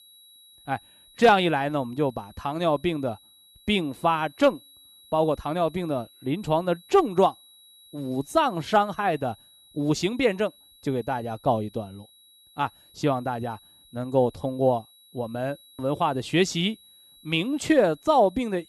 ，哎，这样一来呢，我们就把糖尿病的并发症，包括糖尿病的临床的症状，五脏伤害的五行辩证，就给大家告一段落，啊，希望大家能够通过我们文化的学习，明确造病的